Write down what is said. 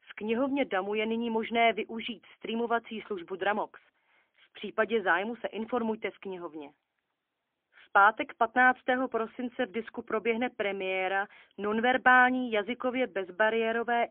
V knihovně DAMu je nyní možné využít streamovací službu Dramox. V případě zájmu se informujte v knihovně. V pátek 15. prosince v disku proběhne premiéra nonverbální jazykově bezbariérové